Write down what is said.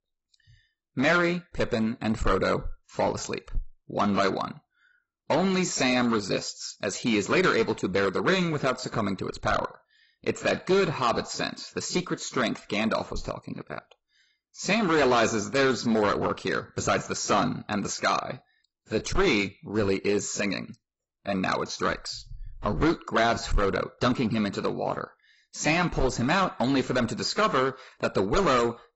Mary, Pippin, and Frodo fall asleep, one by one. Only Sam resists, as he is later able to bear the ring without succumbing to its power. It's that good hobbit sense, the secret strength Gandalf was talking about. Sam realizes there's more at work here, besides the sun and the sky. The tree really is singing, and now it strikes. A root grabs Frodo, dunking him into the water. Sam pulls him out, only for them to discover that the willow